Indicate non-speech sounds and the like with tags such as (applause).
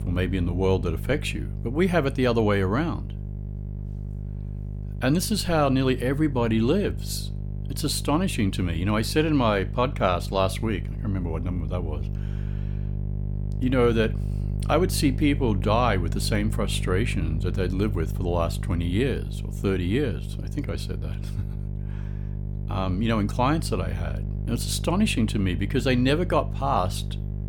or maybe in the world that affects you but we have it the other way around and this is how nearly everybody lives it's astonishing to me you know i said in my podcast last week i can't remember what number that was you know that I would see people die with the same frustrations that they'd lived with for the last twenty years or thirty years. I think I said that. (laughs) um, you know, in clients that I had, and it was astonishing to me because they never got past